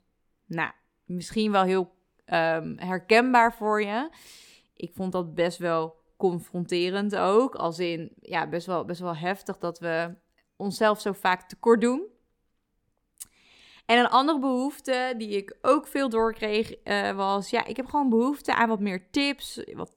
Nou, misschien wel heel um, herkenbaar voor je. Ik vond dat best wel confronterend ook. Als in, ja, best wel, best wel heftig dat we onszelf zo vaak tekort doen. En een andere behoefte die ik ook veel doorkreeg uh, was: ja, ik heb gewoon behoefte aan wat meer tips, wat